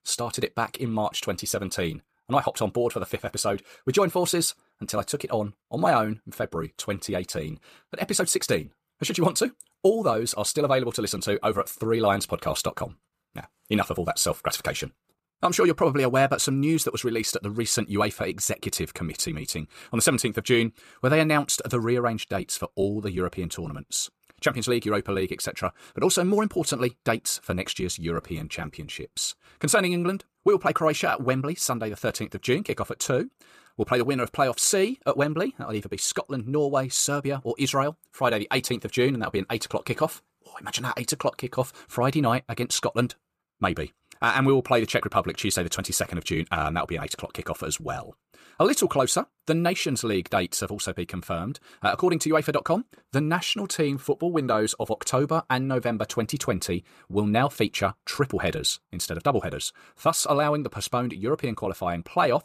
started it back in March 2017, and I hopped on board for the fifth episode. We joined forces until I took it on on my own in February 2018. At episode 16, and should you want to, all those are still available to listen to over at 3 com. Now, enough of all that self-gratification. I'm sure you're probably aware, but some news that was released at the recent UEFA Executive Committee meeting on the 17th of June, where they announced the rearranged dates for all the European tournaments. Champions League, Europa League, etc., but also more importantly, dates for next year's European Championships. Concerning England, we will play Croatia at Wembley Sunday, the thirteenth of June, off at two. We'll play the winner of Playoff C at Wembley. That'll either be Scotland, Norway, Serbia, or Israel. Friday, the eighteenth of June, and that'll be an eight o'clock kickoff. Oh, imagine that eight o'clock kick-off, Friday night against Scotland, maybe. Uh, and we will play the Czech Republic Tuesday, the 22nd of June, uh, and that will be an eight o'clock kickoff as well. A little closer, the Nations League dates have also been confirmed. Uh, according to UEFA.com, the national team football windows of October and November 2020 will now feature triple headers. Instead of doubleheaders, thus allowing the postponed European qualifying